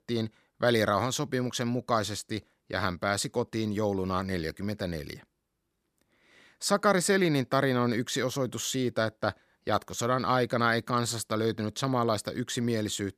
välirauhan sopimuksen mukaisesti ja hän pääsi kotiin jouluna 44. Sakari Selinin tarina on yksi osoitus siitä, että jatkosodan aikana ei kansasta löytynyt samanlaista